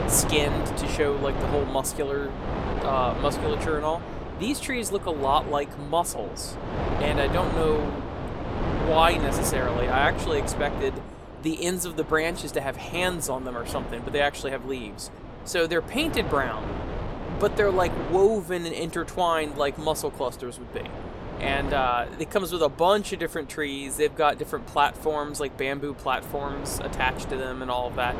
skinned to show like the whole muscular uh musculature and all. These trees look a lot like muscles. And I don't know why necessarily. I actually expected the ends of the branches to have hands on them or something, but they actually have leaves. So they're painted brown, but they're like woven and intertwined like muscle clusters would be. And uh, it comes with a bunch of different trees. They've got different platforms, like bamboo platforms attached to them and all of that.